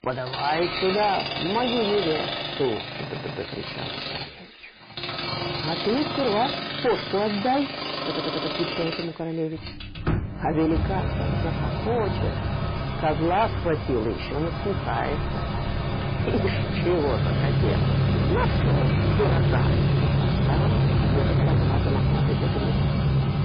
«Подавай сюда мою невесту!» – закричал он королевичу. «А ты сперва кошку отдай!» – отвечает ему королевич. А великан как захохочет. Козла схватил, и еще насмехается. «Ишь чего захотел! Нашел дурака!» А сам держит козла за мохнатый загривок.